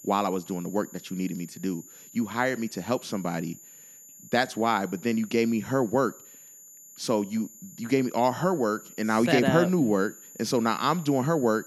while I was doing the work that you needed me to do. You hired me to help somebody that's why but then you gave me her work so you you gave me all her work and now you gave up. her new work and so now i'm doing her work